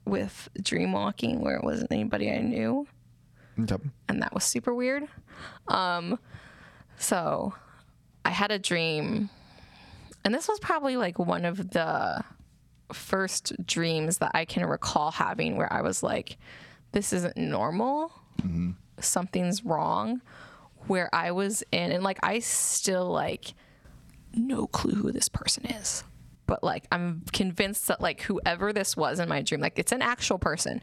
with dream walking where it wasn't anybody i knew okay. and that was super weird um, so i had a dream and this was probably like one of the first dreams that i can recall having where i was like this isn't normal mm-hmm. something's wrong where i was in and like i still like no clue who this person is but like I'm convinced that like whoever this was in my dream, like it's an actual person.